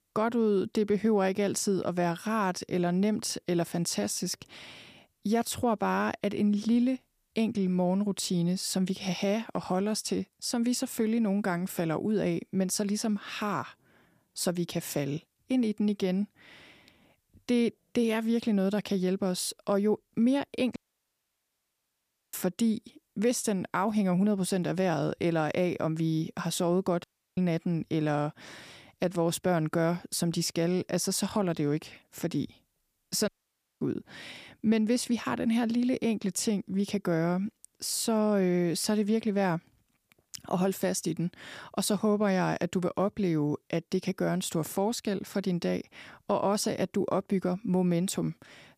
godt ud, det behøver ikke altid at være rart, eller nemt, eller fantastisk. Jeg tror bare, at en lille, enkel morgenrutine, som vi kan have og holde os til, som vi selvfølgelig nogle gange falder ud af, men så ligesom har, så vi kan falde ind i den igen, det, det er virkelig noget, der kan hjælpe os. Og jo mere enkelt fordi... Hvis den afhænger 100% af vejret, eller af, om vi har sovet godt hele natten, eller at vores børn gør, som de skal, altså så holder det jo ikke, fordi sådan ikke ud. Men hvis vi har den her lille enkle ting, vi kan gøre, så, øh, så er det virkelig værd at holde fast i den. Og så håber jeg, at du vil opleve, at det kan gøre en stor forskel for din dag, og også at du opbygger momentum.